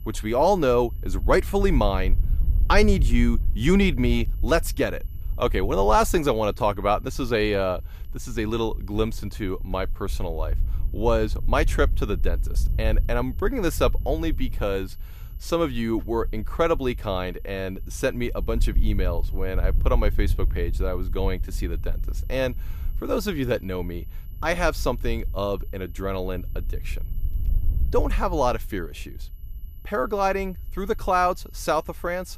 which we all know is rightfully mine. I need you. You need me. Let's get it. Okay, one of the last things I want to talk about, this is, a, uh, this is a little glimpse into my personal life, was my trip to the dentist. And, and I'm bringing this up only because some of you were incredibly kind and sent me a bunch of emails when I put on my Facebook page that I was going to see the dentist. And for those of you that know me, I have something of an adrenaline addiction. Don't have a lot of fear issues. Paragliding through the clouds south of France,